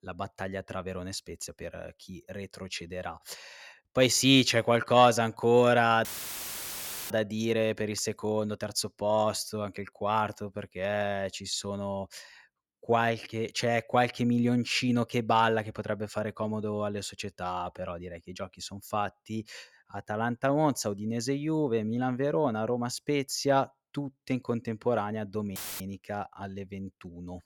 la battaglia tra Verone e Spezia per chi retrocederà. Poi sì, c'è qualcosa ancora da dire per il secondo, terzo posto, anche il quarto, perché eh, c'è qualche, cioè qualche milioncino che balla che potrebbe fare comodo alle società, però direi che i giochi sono fatti Atalanta Monza, udinese Juve, Milan Verona, Roma Spezia. Tutte in contemporanea, domenica alle 21: